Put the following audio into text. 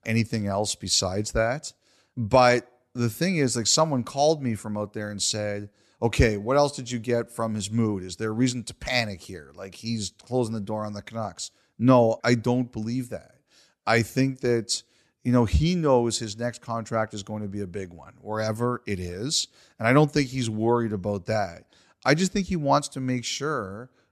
anything else besides that. But the thing is, like someone called me from out there and said, okay, what else did you get from his mood? Is there a reason to panic here? Like he's closing the door on the Canucks. No, I don't believe that. I think that, you know, he knows his next contract is going to be a big one, wherever it is. And I don't think he's worried about that. I just think he wants to make sure